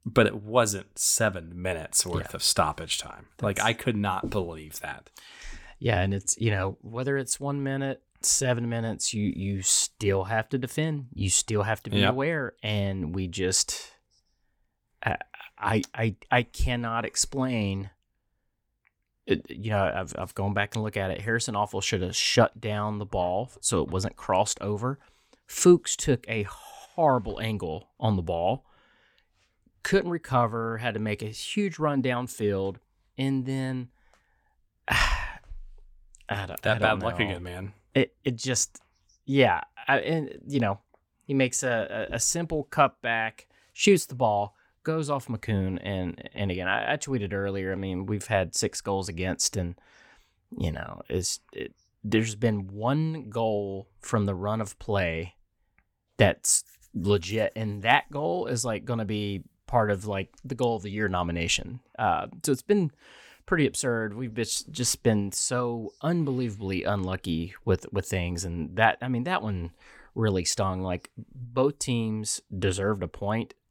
but it wasn't seven minutes worth yeah. of stoppage time. That's, like, I could not believe that. Yeah, and it's you know whether it's one minute, seven minutes, you you still have to defend, you still have to be yep. aware, and we just, I I I, I cannot explain. It, you know, I've, I've gone back and look at it. Harrison Awful should have shut down the ball so it wasn't crossed over. Fuchs took a horrible angle on the ball, couldn't recover, had to make a huge run downfield, and then uh, I, that I don't bad luck know. again, man. It, it just yeah, I, and you know he makes a, a simple cut back, shoots the ball. Goes off McCoon. And and again, I, I tweeted earlier. I mean, we've had six goals against, and, you know, is it, there's been one goal from the run of play that's legit. And that goal is like going to be part of like the goal of the year nomination. Uh, so it's been pretty absurd. We've been, just been so unbelievably unlucky with, with things. And that, I mean, that one really stung. Like, both teams deserved a point.